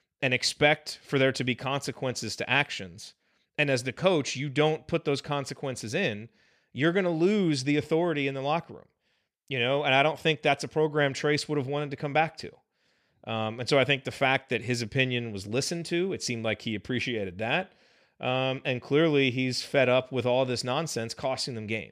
and expect for there to be consequences to actions and as the coach you don't put those consequences in you're going to lose the authority in the locker room you know and i don't think that's a program trace would have wanted to come back to um, and so i think the fact that his opinion was listened to it seemed like he appreciated that um, and clearly, he's fed up with all this nonsense costing them